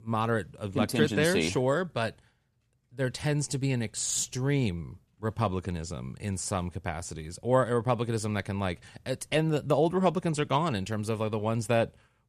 moderate electorate there sure but there tends to be an extreme Republicanism in some capacities or a Republicanism that can like it, and the, the old Republicans are gone in terms of like the ones that